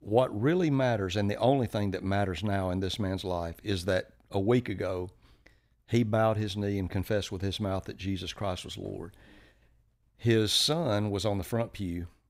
what really matters and the only thing that matters now in this man's life is that a week ago he bowed his knee and confessed with his mouth that jesus christ was lord. his son was on the front pew